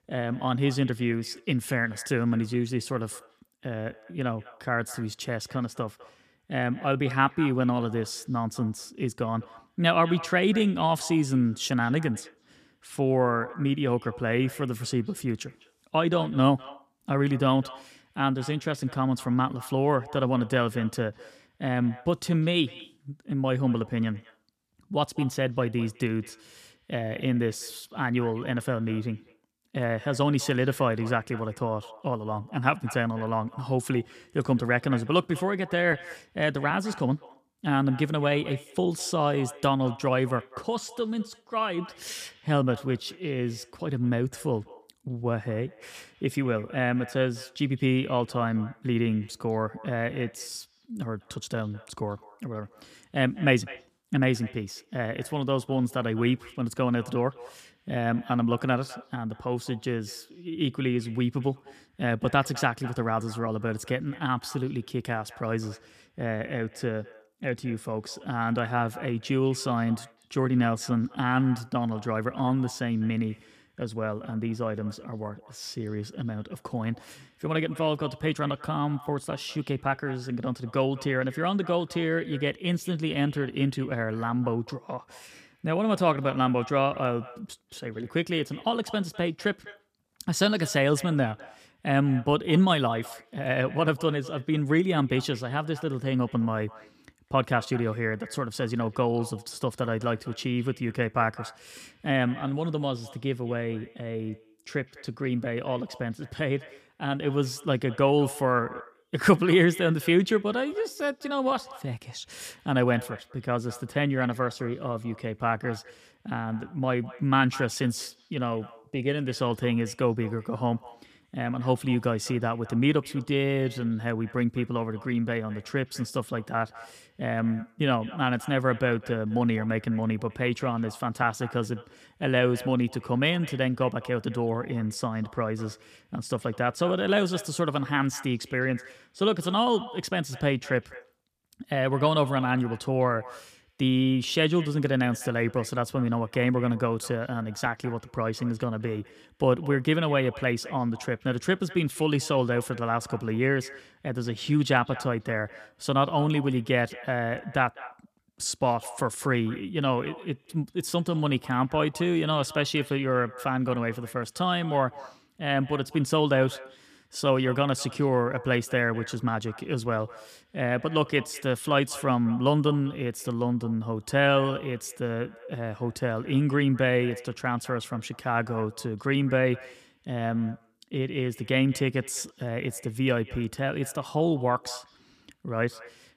on his interviews. In fairness to him, and he's usually sort of. Uh, you know, cards to his chest kind of stuff. Um I'll be happy when all of this nonsense is gone. Now are we trading off season shenanigans for mediocre play for the foreseeable future? I don't know. I really don't. And there's interesting comments from Matt LaFleur that I want to delve into. Um, but to me, in my humble opinion, what's been said by these dudes uh in this annual NFL meeting uh, has only solidified exactly what I thought all along and have been saying all along. And hopefully you'll come to recognise it. But look, before I get there, uh, the Raz is coming and I'm giving away a full-size Donald Driver custom-inscribed helmet, which is quite a mouthful, way, if you will. Um, it says GPP all-time leading score. Uh, it's her touchdown score or whatever. Um, amazing, amazing piece. Uh, it's one of those ones that I weep when it's going out the door. Um, and I'm looking at it, and the postage is equally as weepable. Uh, but that's exactly what the Razzles are all about. It's getting absolutely kick ass prizes uh, out, to, out to you folks. And I have a jewel signed Jordy Nelson and Donald Driver on the same mini as well. And these items are worth a serious amount of coin. If you want to get involved, go to patreon.com forward slash UKPackers Packers and get onto the gold tier. And if you're on the gold tier, you get instantly entered into our Lambo draw. Now, what am I talking about? Lambo draw. I'll say really quickly. It's an all expenses paid trip. I sound like a salesman now, um. But in my life, uh, what I've done is I've been really ambitious. I have this little thing up in my podcast studio here that sort of says, you know, goals of stuff that I'd like to achieve with the UK Packers, um. And one of them was is to give away a trip to Green Bay, all expenses paid, and it was like a goal for. A couple of years down the future, but I just said, Do you know what, fake it. And I went for it because it's the 10 year anniversary of UK Packers. And my mantra since, you know, beginning this whole thing is go big or go home. Um, and hopefully, you guys see that with the meetups we did and how we bring people over to Green Bay on the trips and stuff like that. Um, You know, and it's never about the uh, money or making money, but Patreon is fantastic because it allows money to come in to then go back out the door in signed prizes and stuff like that. So it allows us to sort of enhance the experience. So, look, it's an all expenses paid trip. Uh, we're going over an annual tour the schedule doesn't get announced till April so that's when we know what game we're going to go to and exactly what the pricing is going to be but we're giving away a place on the trip now the trip has been fully sold out for the last couple of years uh, there's a huge appetite there so not only will you get uh, that spot for free you know it, it it's something money can't buy too you know especially if you're a fan going away for the first time or um, but it's been sold out so, you're going to secure a place there, which is magic as well. Uh, but look, it's the flights from London, it's the London Hotel, it's the uh, hotel in Green Bay, it's the transfers from Chicago to Green Bay, um, it is the game tickets, uh, it's the VIP, t- it's the whole works, right?